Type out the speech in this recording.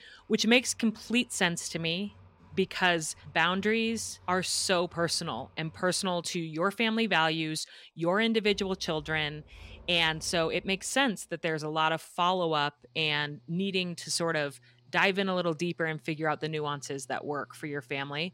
which makes complete sense to me because boundaries are so personal and personal to your family values your individual children and so it makes sense that there's a lot of follow-up and needing to sort of dive in a little deeper and figure out the nuances that work for your family